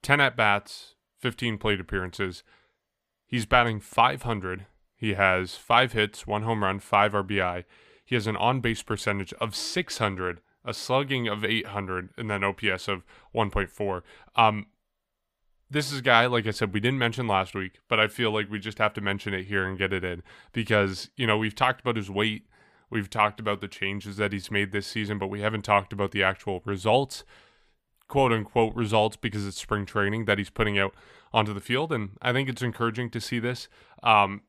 10 at bats, 15 plate appearances he's batting 500 he has five hits one home run five rbi he has an on-base percentage of 600 a slugging of 800 and then ops of 1.4 um, this is a guy like i said we didn't mention last week but i feel like we just have to mention it here and get it in because you know we've talked about his weight we've talked about the changes that he's made this season but we haven't talked about the actual results Quote unquote results because it's spring training that he's putting out onto the field. And I think it's encouraging to see this. Um,